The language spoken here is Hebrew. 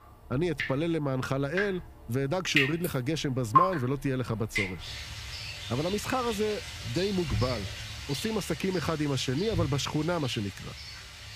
אני אתפלל למענך לאל, ואדאג שיוריד לך גשם בזמן ולא תהיה לך בצורת. אבל המסחר הזה די מוגבל. עושים עסקים אחד עם השני, אבל בשכונה, מה שנקרא.